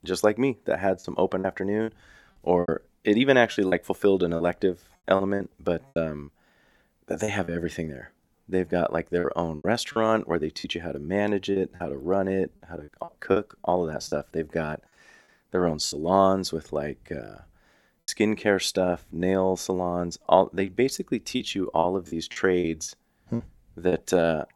just like me that had some open afternoon, or it even actually like fulfilled an elective element. But um, they have everything there. They've got like their own restaurant where they teach you how to manage it, how to run it, how to cook, all of that stuff. They've got their own salons with like uh, skincare stuff, nail salons. All they basically teach you all of these trades that